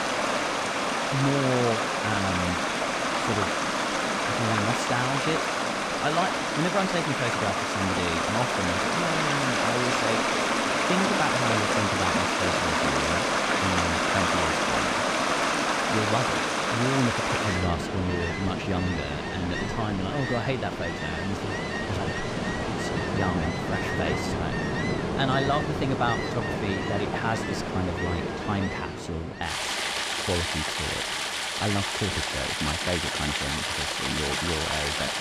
more, um, sort of, I don't know, nostalgic. I like whenever I'm taking a photograph of somebody, and often they'll go, "Oh, no, no!" I always say, "Think about how you'll think about this photo of you in twenty years' time." you'll love it. We all look at pictures of us when we were much younger. And at the time you're like, oh God, I hate that photo. And you think, cause I look so young and fresh faced, right? And I love the thing about photography that it has this kind of like time capsule-esque quality to it. I love portraiture, it's my favorite kind of thing, which is obviously your, your areas